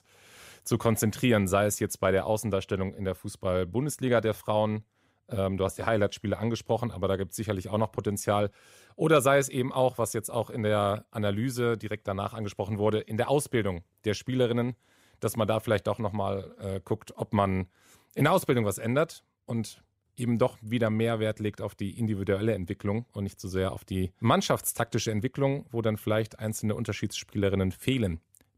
zu konzentrieren. Sei es jetzt bei der Außendarstellung in der Fußball-Bundesliga der Frauen, du hast die Highlight-Spiele angesprochen, aber da gibt es sicherlich auch noch Potenzial. Oder sei es eben auch, was jetzt auch in der Analyse direkt danach angesprochen wurde, in der Ausbildung der Spielerinnen, dass man da vielleicht auch nochmal äh, guckt, ob man in der Ausbildung was ändert und eben doch wieder mehr Wert legt auf die individuelle Entwicklung und nicht so sehr auf die mannschaftstaktische Entwicklung, wo dann vielleicht einzelne Unterschiedsspielerinnen fehlen,